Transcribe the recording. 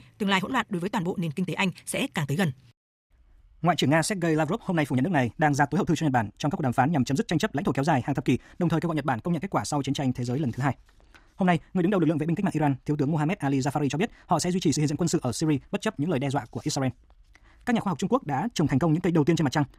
tương lai hỗn loạn đối với toàn bộ nền kinh tế Anh sẽ càng tới gần. Ngoại trưởng Nga Sergei Lavrov hôm nay phủ nhận nước này đang ra tối hậu thư cho Nhật Bản trong các cuộc đàm phán nhằm chấm dứt tranh chấp lãnh thổ kéo dài hàng thập kỷ, đồng thời kêu gọi Nhật Bản công nhận kết quả sau chiến tranh thế giới lần thứ hai. Hôm nay, người đứng đầu lực lượng vệ binh cách mạng Iran, Thiếu tướng Mohammed Ali Zafari cho biết họ sẽ duy trì sự hiện diện quân sự ở Syria bất chấp những lời đe dọa của Israel các nhà khoa học Trung Quốc đã trồng thành công những cây đầu tiên trên mặt trăng,